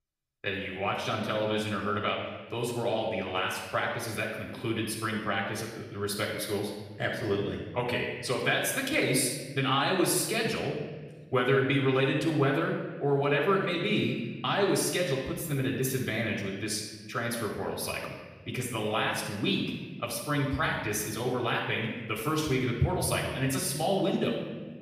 that you've watched on television or heard about, those were all the last practices that concluded spring practice at the respective schools? Absolutely. Okay. So, if that's the case, then Iowa's schedule, whether it be related to weather or whatever it may be, Iowa's schedule puts them at a disadvantage with this transfer portal cycle. Because the last week of spring practice is overlapping the first week of the portal cycle. And it's a small window